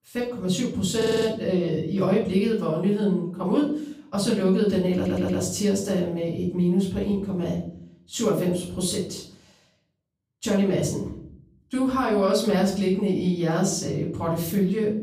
5,7 procent i øjeblikket, hvor nyheden kom ud, og så lukkede den ellers tirsdag med et minus på 1,97 procent. Johnny Madsen, du har jo også mærsk i jeres portefølje.